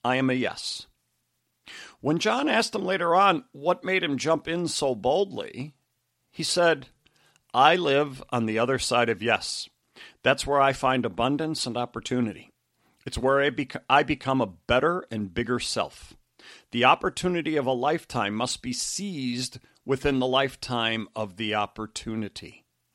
I am a yes." When John asked him later on what made him jump in so boldly, he said, "I live on the other side of yes." That's where I find abundance and opportunity. It's where I, bec- I become a better and bigger self. The opportunity of a lifetime must be seized within the lifetime of the opportunity.